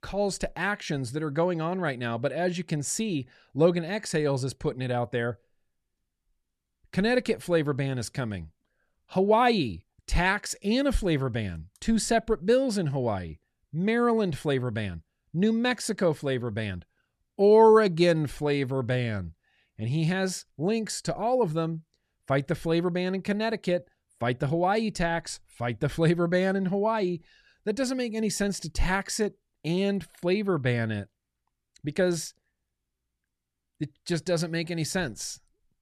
Calls to actions that are going on right now. But as you can see, Logan Exhales is putting it out there. Connecticut flavor ban is coming. Hawaii tax and a flavor ban. Two separate bills in Hawaii. Maryland flavor ban. New Mexico flavor ban. Oregon flavor ban. And he has links to all of them. Fight the flavor ban in Connecticut. Fight the Hawaii tax. Fight the flavor ban in Hawaii. That doesn't make any sense to tax it. And flavor ban it because it just doesn't make any sense.